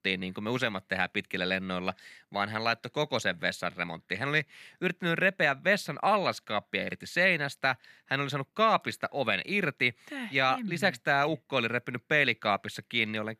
niin kuin me useimmat tehdään pitkillä lennoilla, vaan hän laittoi koko sen vessan remonttiin. Hän oli yrittänyt repeä vessan allaskaappia irti seinästä, hän oli saanut kaapista oven irti Tö, ja emme. lisäksi tämä ukko oli repinyt peilikaapissa kiinni, ollen